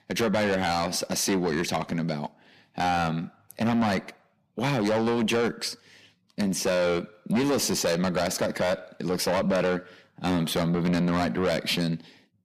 I drove by your house. I see what you're talking about. Um, and I'm like, wow, y'all little jerks. And so needless to say, my grass got cut. It looks a lot better. Um, so I'm moving in the right direction.